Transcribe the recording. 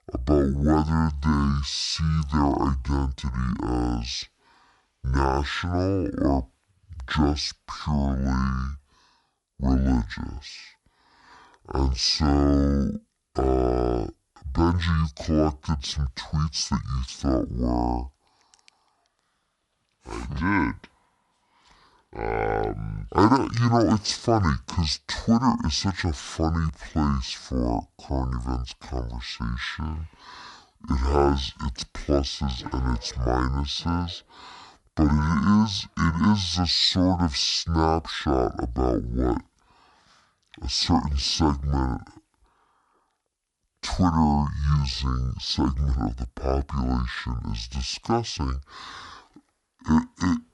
about whether they see their identity as national or just purely religious. And so uh, Benji, you collected some tweets that you thought were. I did. Um... I do You know, it's funny because Twitter is such a funny place for current events conversation. It has its pluses and its minuses, but it is it is a sort of snapshot about what a certain segment, Twitter using segment of the population is discussing.